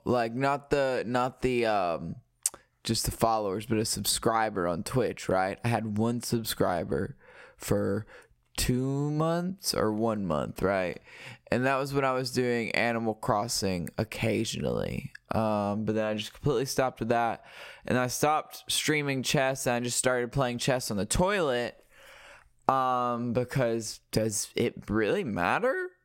like not the not the um just the followers, but a subscriber on Twitch, right? I had one subscriber for 2 months or 1 month, right? And that was when I was doing Animal Crossing occasionally. Um, but then I just completely stopped with that. And I stopped streaming chess and I just started playing chess on the toilet. Um, because does it really matter?